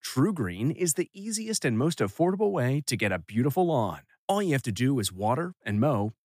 True Green is the easiest and most affordable way to get a beautiful lawn. All you have to do is water and mow,